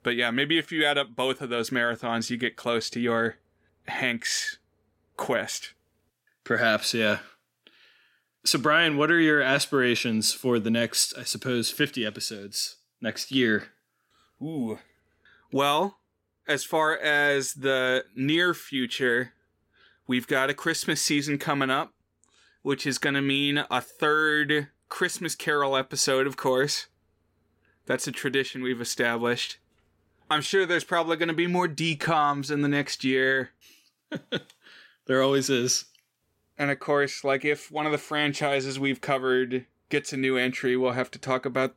but yeah, maybe if you add up both of those marathons, you get close to your Hanks quest. Perhaps, yeah. So, Brian, what are your aspirations for the next, I suppose, 50 episodes next year? Ooh. Well, as far as the near future we've got a christmas season coming up which is gonna mean a third christmas carol episode of course that's a tradition we've established i'm sure there's probably gonna be more decoms in the next year there always is and of course like if one of the franchises we've covered gets a new entry we'll have to talk about